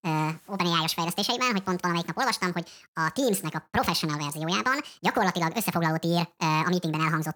openai os fejlesztéseiben, hogy pont valamelyik nap olvastam, hogy a Teams-nek a professional verziójában gyakorlatilag összefoglalót ír, a meetingben